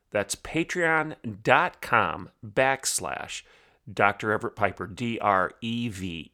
That's patreon.com backslash Dr. Everett Piper. D R E V